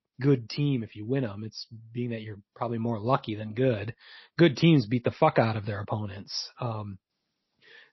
good team if you win them. It's being that you're probably more lucky than good. Good teams beat the fuck out of their opponents. Um